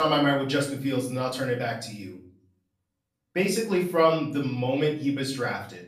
my mind with Justin Fields, and then I'll turn it back to you. Basically, from the moment he was drafted,